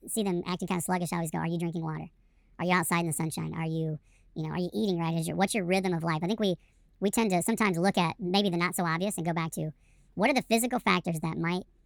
see them acting kind of sluggish, I always go, "Are you drinking water? Are you outside in the sunshine? Are you, you know, are you eating right? Is your what's your rhythm of life?" I think we we tend to sometimes look at maybe the not so obvious and go back to what are the physical factors that might